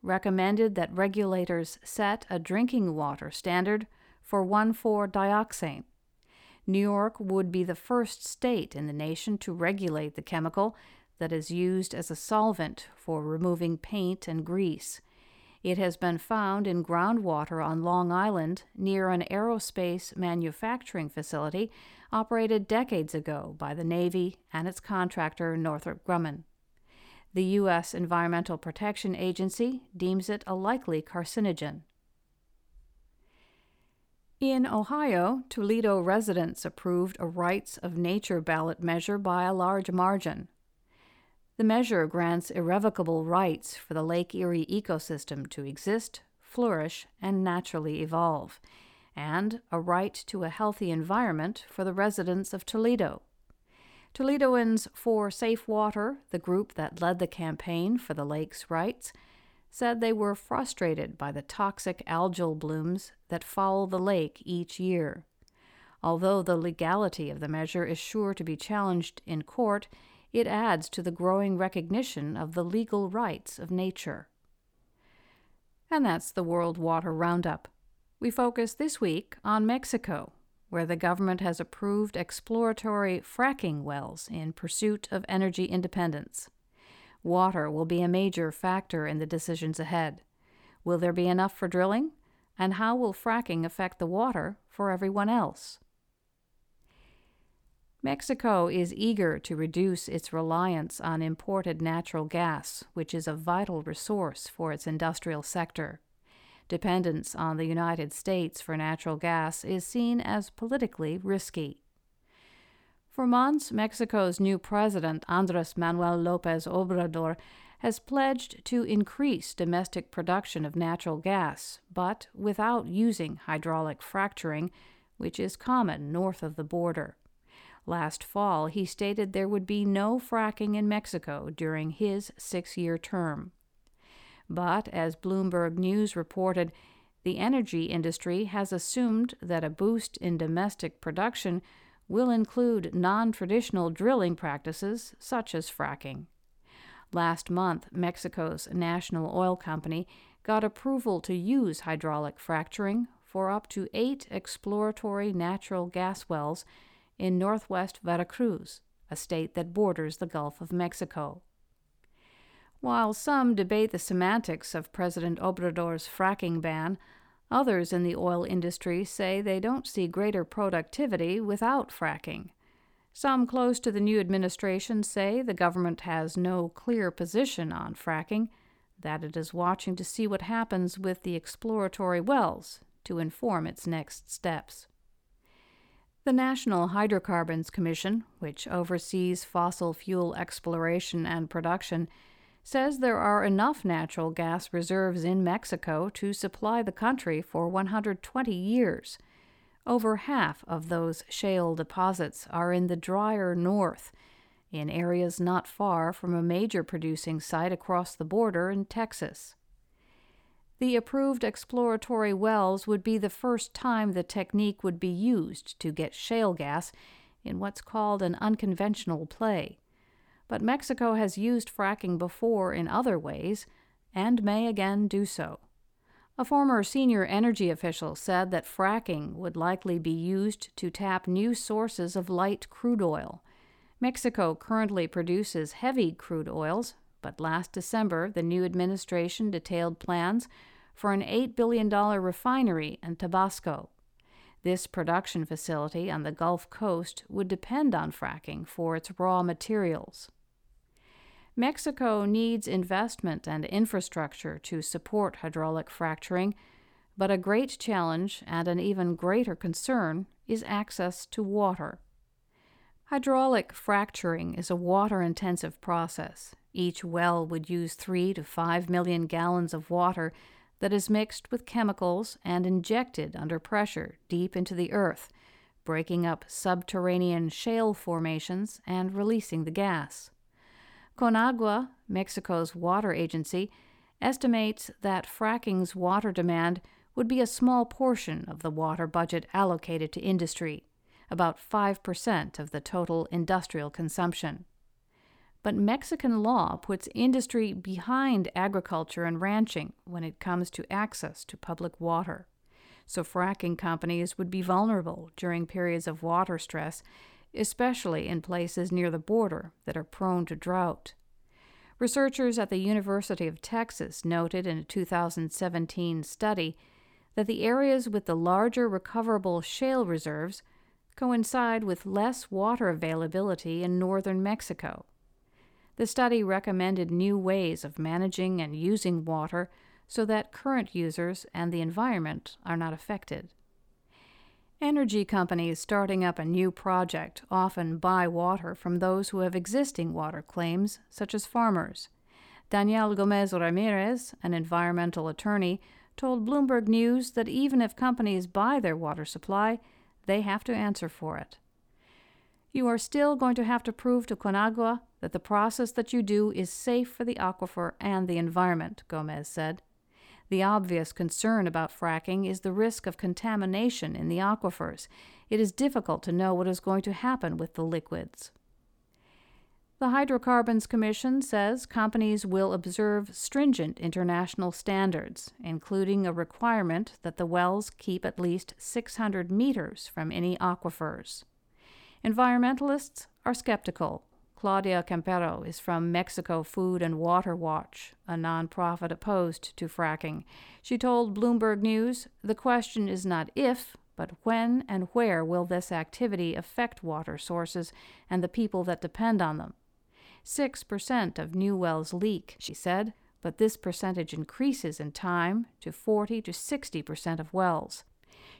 recommended that regulators set a drinking water standard for one four dioxane new york would be the first state in the nation to regulate the chemical. That is used as a solvent for removing paint and grease. It has been found in groundwater on Long Island near an aerospace manufacturing facility operated decades ago by the Navy and its contractor, Northrop Grumman. The U.S. Environmental Protection Agency deems it a likely carcinogen. In Ohio, Toledo residents approved a Rights of Nature ballot measure by a large margin. The measure grants irrevocable rights for the Lake Erie ecosystem to exist, flourish, and naturally evolve, and a right to a healthy environment for the residents of Toledo. Toledoans for Safe Water, the group that led the campaign for the lake's rights, said they were frustrated by the toxic algal blooms that foul the lake each year. Although the legality of the measure is sure to be challenged in court, it adds to the growing recognition of the legal rights of nature. And that's the World Water Roundup. We focus this week on Mexico, where the government has approved exploratory fracking wells in pursuit of energy independence. Water will be a major factor in the decisions ahead. Will there be enough for drilling? And how will fracking affect the water for everyone else? Mexico is eager to reduce its reliance on imported natural gas, which is a vital resource for its industrial sector. Dependence on the United States for natural gas is seen as politically risky. For months, Mexico's new president, Andrés Manuel López Obrador, has pledged to increase domestic production of natural gas, but without using hydraulic fracturing, which is common north of the border. Last fall, he stated there would be no fracking in Mexico during his six year term. But, as Bloomberg News reported, the energy industry has assumed that a boost in domestic production will include non traditional drilling practices such as fracking. Last month, Mexico's National Oil Company got approval to use hydraulic fracturing for up to eight exploratory natural gas wells. In northwest Veracruz, a state that borders the Gulf of Mexico. While some debate the semantics of President Obrador's fracking ban, others in the oil industry say they don't see greater productivity without fracking. Some close to the new administration say the government has no clear position on fracking, that it is watching to see what happens with the exploratory wells to inform its next steps. The National Hydrocarbons Commission, which oversees fossil fuel exploration and production, says there are enough natural gas reserves in Mexico to supply the country for 120 years. Over half of those shale deposits are in the drier north, in areas not far from a major producing site across the border in Texas. The approved exploratory wells would be the first time the technique would be used to get shale gas in what's called an unconventional play. But Mexico has used fracking before in other ways and may again do so. A former senior energy official said that fracking would likely be used to tap new sources of light crude oil. Mexico currently produces heavy crude oils. But last December, the new administration detailed plans for an $8 billion refinery in Tabasco. This production facility on the Gulf Coast would depend on fracking for its raw materials. Mexico needs investment and infrastructure to support hydraulic fracturing, but a great challenge and an even greater concern is access to water. Hydraulic fracturing is a water intensive process. Each well would use three to five million gallons of water that is mixed with chemicals and injected under pressure deep into the earth, breaking up subterranean shale formations and releasing the gas. Conagua, Mexico's water agency, estimates that fracking's water demand would be a small portion of the water budget allocated to industry, about five percent of the total industrial consumption. But Mexican law puts industry behind agriculture and ranching when it comes to access to public water, so fracking companies would be vulnerable during periods of water stress, especially in places near the border that are prone to drought. Researchers at the University of Texas noted in a 2017 study that the areas with the larger recoverable shale reserves coincide with less water availability in northern Mexico. The study recommended new ways of managing and using water so that current users and the environment are not affected. Energy companies starting up a new project often buy water from those who have existing water claims, such as farmers. Daniel Gomez Ramirez, an environmental attorney, told Bloomberg News that even if companies buy their water supply, they have to answer for it. You are still going to have to prove to Conagua. That the process that you do is safe for the aquifer and the environment, Gomez said. The obvious concern about fracking is the risk of contamination in the aquifers. It is difficult to know what is going to happen with the liquids. The Hydrocarbons Commission says companies will observe stringent international standards, including a requirement that the wells keep at least 600 meters from any aquifers. Environmentalists are skeptical. Claudia Campero is from Mexico Food and Water Watch, a nonprofit opposed to fracking. She told Bloomberg News The question is not if, but when and where will this activity affect water sources and the people that depend on them. Six percent of new wells leak, she said, but this percentage increases in time to 40 to 60 percent of wells.